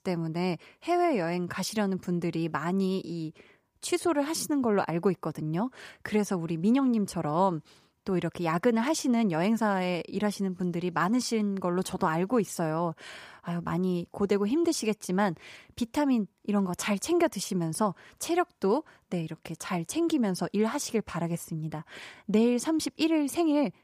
때문에 해외 여행 가시려는 분들이 많이 이 취소를 하시는 걸로 알고 있거든요. 그래서 우리 민영 님처럼 또 이렇게 야근을 하시는 여행사에 일하시는 분들이 많으신 걸로 저도 알고 있어요. 아유, 많이 고되고 힘드시겠지만, 비타민 이런 거잘 챙겨 드시면서, 체력도, 네, 이렇게 잘 챙기면서 일하시길 바라겠습니다. 내일 31일 생일